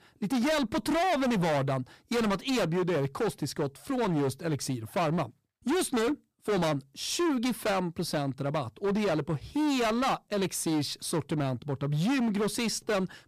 lite hjälp på traven i vardagen genom att erbjuda er kosttillskott från just Elixirfarman Pharma. Just nu får man 25% rabatt och det gäller på hela Elexirs sortiment bortom